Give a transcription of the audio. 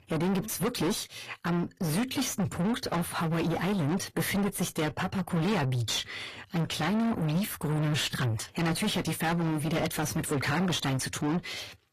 Ja, den es wirklich. Am südlichsten Punkt auf Hawaii Island befindet sich der Papakolea Beach. Ein kleiner olivgrüner Strand. Ja, natürlich hat die Färbung wieder etwas mit Vulkangestein zu tun.